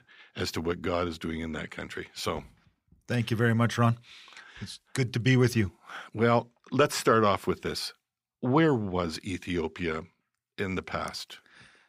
as to what God is doing in that country, so. Thank you very much, Ron. It's good to be with you. Well, let's start off with this. Where was Ethiopia in the past?